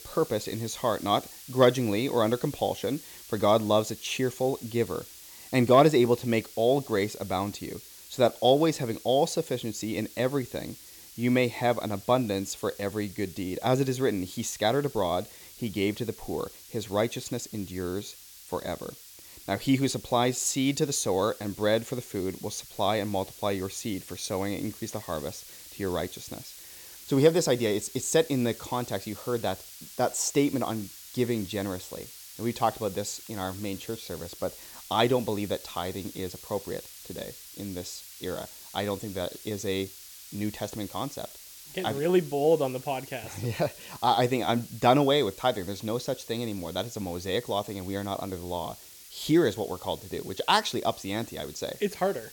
purposed in his heart, not grudgingly or under compulsion, for God loves a cheerful giver, and God is able to make all grace abound to you so that always having all sufficiency in everything you may have an abundance for every good deed as it is written he scattered abroad he gave to the poor his righteousness endures forever now he who supplies seed to the sower and bread for the food will supply and multiply your seed for sowing and increase the harvest to your righteousness so we have this idea it's it's set in the context you heard that that statement on giving generously and we talked about this in our main church service, but I don't believe that tithing is appropriate today in this era. I don't think that is a New Testament concept. Getting I've, really bold on the podcast. Yeah. I think I'm done away with tithing. There's no such thing anymore. That is a Mosaic law thing, and we are not under the law. Here is what we're called to do, which actually ups the ante, I would say. It's harder.